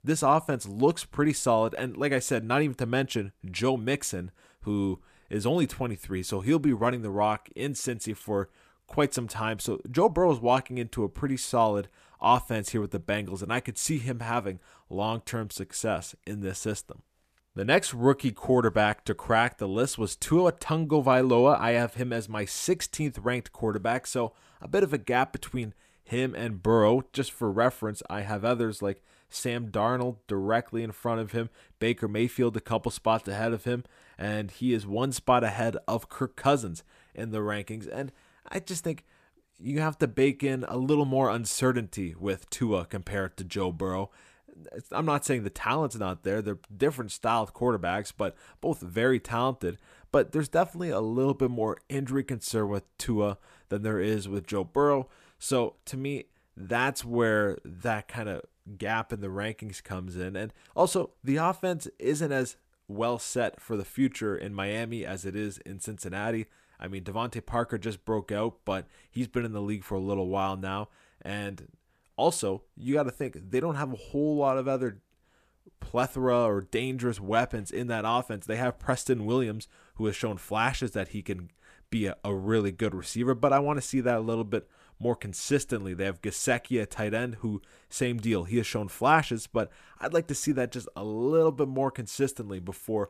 this offense looks pretty solid. And like I said, not even to mention Joe Mixon, who is only 23. So he'll be running The Rock in Cincy for quite some time. So Joe Burrow is walking into a pretty solid offense here with the Bengals. And I could see him having long term success in this system. The next rookie quarterback to crack the list was Tua Tungo-Vailoa. I have him as my 16th ranked quarterback. So, a bit of a gap between him and Burrow. Just for reference, I have others like Sam Darnold directly in front of him, Baker Mayfield a couple spots ahead of him, and he is one spot ahead of Kirk Cousins in the rankings. And I just think you have to bake in a little more uncertainty with Tua compared to Joe Burrow. I'm not saying the talent's not there. They're different styled quarterbacks, but both very talented. But there's definitely a little bit more injury concern with Tua than there is with Joe Burrow. So to me, that's where that kind of gap in the rankings comes in. And also, the offense isn't as well set for the future in Miami as it is in Cincinnati. I mean, Devontae Parker just broke out, but he's been in the league for a little while now. And. Also, you got to think, they don't have a whole lot of other plethora or dangerous weapons in that offense. They have Preston Williams, who has shown flashes that he can be a, a really good receiver, but I want to see that a little bit more consistently. They have Gesekia, tight end, who, same deal, he has shown flashes, but I'd like to see that just a little bit more consistently before